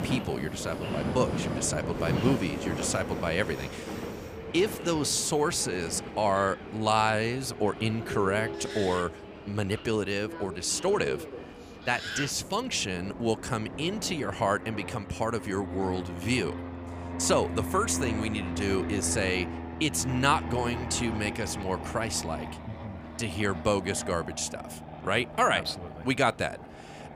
people. You're discipled by books. You're discipled by movies. You're discipled by everything. If those sources are lies or incorrect or manipulative or distortive, that dysfunction will come into your heart and become part of your worldview. So the first thing we need to do is say, it's not going to make us more Christ like mm-hmm. to hear bogus garbage stuff, right? All right. Absolutely. We got that. Uh,